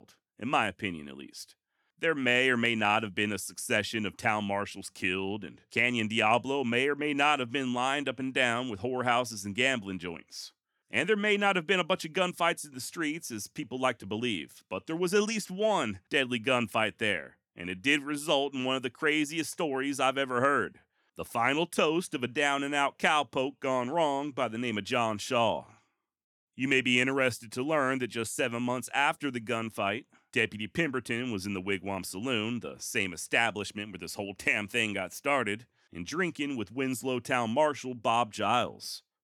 in my opinion at least. There may or may not have been a succession of town marshals killed, and Canyon Diablo may or may not have been lined up and down with whorehouses and gambling joints. And there may not have been a bunch of gunfights in the streets, as people like to believe, but there was at least one deadly gunfight there, and it did result in one of the craziest stories I've ever heard the final toast of a down and out cowpoke gone wrong by the name of john shaw you may be interested to learn that just seven months after the gunfight deputy pemberton was in the wigwam saloon the same establishment where this whole tam thing got started and drinking with winslow town marshal bob giles